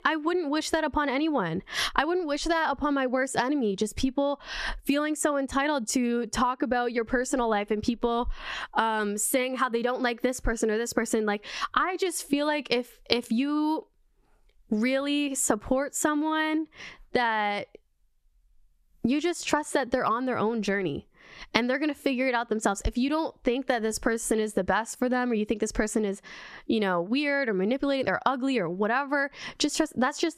I wouldn't wish that upon anyone. I wouldn't wish that upon my worst enemy, just people feeling so entitled to talk about your personal life and people um saying how they don't like this person or this person. Like, I just feel like if if you really support someone that you just trust that they're on their own journey and they're going to figure it out themselves. If you don't think that this person is the best for them or you think this person is, you know, weird or manipulating or ugly or whatever, just trust that's